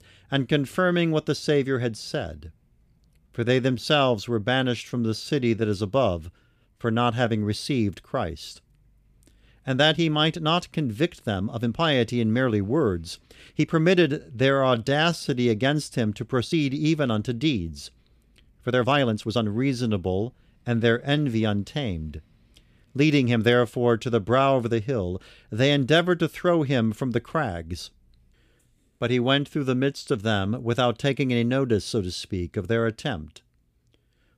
and confirming what the Saviour had said." they themselves were banished from the city that is above for not having received Christ and that he might not convict them of impiety in merely words he permitted their audacity against him to proceed even unto deeds for their violence was unreasonable and their envy untamed leading him therefore to the brow of the hill they endeavored to throw him from the crags but he went through the midst of them without taking any notice, so to speak, of their attempt,